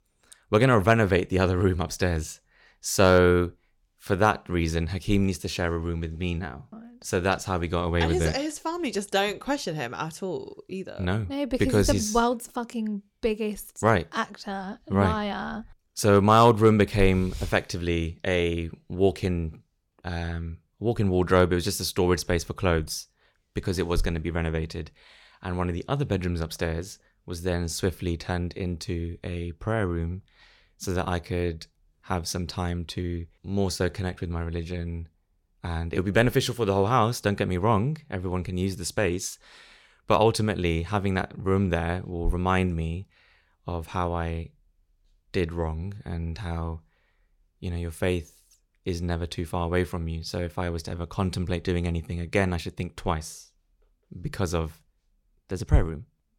we're going to renovate the other room upstairs. So for that reason, Hakim needs to share a room with me now. Right. So that's how we got away and with his, it. His family just don't question him at all either. No, no because, because he's the he's... world's fucking biggest right. actor right. liar. So my old room became effectively a walk-in um, walk-in wardrobe. It was just a storage space for clothes because it was going to be renovated, and one of the other bedrooms upstairs was then swiftly turned into a prayer room, so that I could have some time to more so connect with my religion, and it would be beneficial for the whole house. Don't get me wrong; everyone can use the space, but ultimately, having that room there will remind me of how I. Did wrong and how, you know, your faith is never too far away from you. So if I was to ever contemplate doing anything again, I should think twice, because of there's a prayer room.